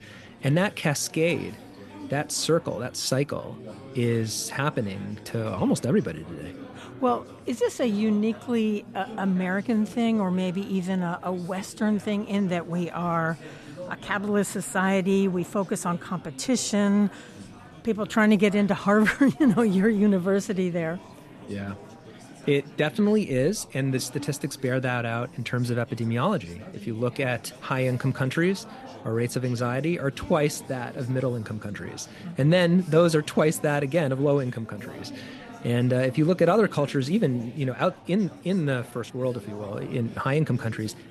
And that cascade, that circle, that cycle is happening to almost everybody today. Well, is this a uniquely uh, American thing or maybe even a, a Western thing in that we are a capitalist society? We focus on competition, people trying to get into Harvard, you know, your university there. Yeah, it definitely is. And the statistics bear that out in terms of epidemiology. If you look at high income countries, our rates of anxiety are twice that of middle income countries. Mm-hmm. And then those are twice that, again, of low income countries and uh, if you look at other cultures even you know out in in the first world if you will in high income countries